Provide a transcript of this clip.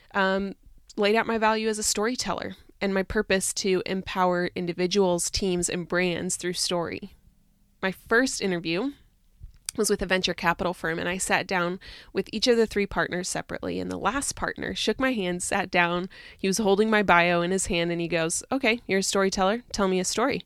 laid out my value as a storyteller and my purpose to empower individuals, teams and brands through story. My first interview was with a venture capital firm and I sat down with each of the three partners separately and the last partner shook my hand, sat down. He was holding my bio in his hand and he goes, "Okay, you're a storyteller, tell me a story."